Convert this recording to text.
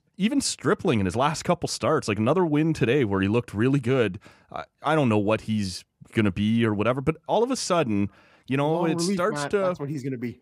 even stripling in his last couple starts like another win today where he looked really good i, I don't know what he's going to be or whatever but all of a sudden you know no it relief, starts Matt. to that's what he's going to be